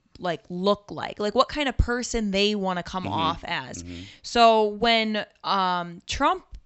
like look like like what kind of person they want to come mm-hmm. off as mm-hmm. so when um trump